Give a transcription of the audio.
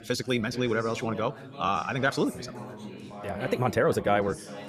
physically, mentally, whatever else you want to go, uh, I think there absolutely could be something to that. Yeah. And I think Montero is a guy where